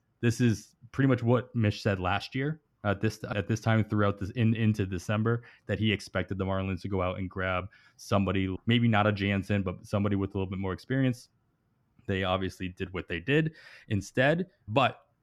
this is pretty much what Mish said last year at this, at this time throughout this in, into December that he expected the Marlins to go out and grab somebody, maybe not a Jansen, but somebody with a little bit more experience. They obviously did what they did instead, but